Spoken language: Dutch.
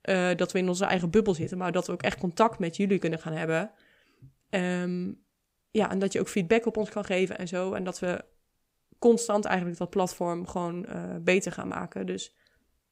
uh, dat we in onze eigen bubbel zitten, maar dat we ook echt contact met jullie kunnen gaan hebben, um, ja, en dat je ook feedback op ons kan geven en zo, en dat we constant eigenlijk dat platform gewoon uh, beter gaan maken, dus.